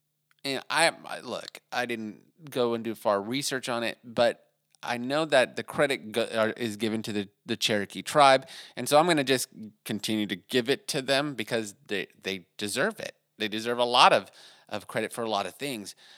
and i look i didn't go and do far research on it but i know that the credit is given to the, the cherokee tribe and so i'm going to just continue to give it to them because they, they deserve it they deserve a lot of of credit for a lot of things